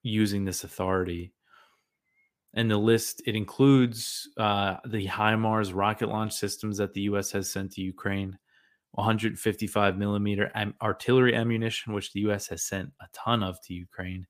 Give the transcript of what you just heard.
using this authority and the list it includes uh, the high-mars rocket launch systems that the u.s. has sent to ukraine 155 millimeter am- artillery ammunition which the u.s. has sent a ton of to ukraine